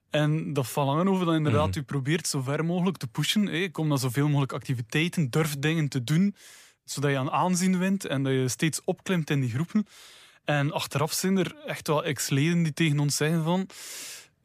En dat valt mij over dat mm. u probeert zo ver mogelijk te pushen. Eh, kom naar zoveel mogelijk activiteiten, durf dingen te doen, zodat je een aanzien wint en dat je steeds opklimt in die groepen. En achteraf zijn er echt wel ex-leden die tegen ons zeggen: van